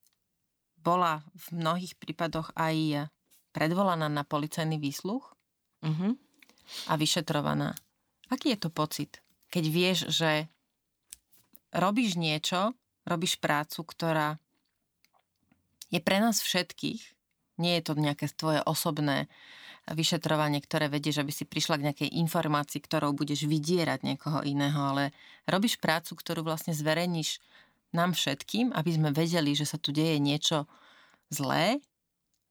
bola v mnohých prípadoch aj predvolaná na policajný výsluch uh-huh. a vyšetrovaná. Aký je to pocit, keď vieš, že robíš niečo, robíš prácu, ktorá je pre nás všetkých? Nie je to nejaké tvoje osobné vyšetrovanie, ktoré vedieš, aby si prišla k nejakej informácii, ktorou budeš vydierať niekoho iného, ale robíš prácu, ktorú vlastne zverejníš nám všetkým, aby sme vedeli, že sa tu deje niečo zlé,